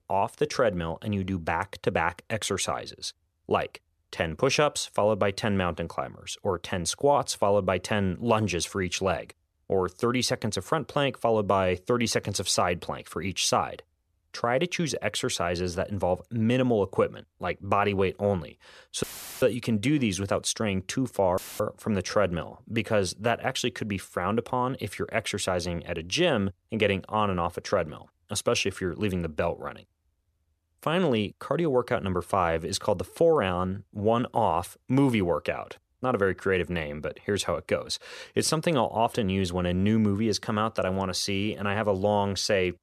off the treadmill and you do back to back exercises like 10 push ups followed by 10 mountain climbers, or 10 squats followed by 10 lunges for each leg, or 30 seconds of front plank followed by 30 seconds of side plank for each side try to choose exercises that involve minimal equipment like body weight only so that you can do these without straying too far from the treadmill because that actually could be frowned upon if you're exercising at a gym and getting on and off a treadmill especially if you're leaving the belt running finally cardio workout number five is called the four round one-off movie workout not a very creative name, but here's how it goes. It's something I'll often use when a new movie has come out that I want to see, and I have a long, say,